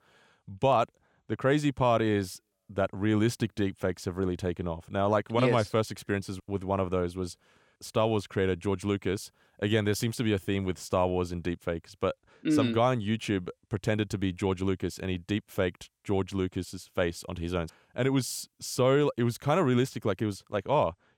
but the crazy part is that realistic deepfakes have really taken off now like one yes. of my first experiences with one of those was Star Wars creator George Lucas again there seems to be a theme with Star Wars and deepfakes but mm. some guy on YouTube pretended to be George Lucas and he deepfaked George Lucas's face onto his own and it was so it was kind of realistic like it was like oh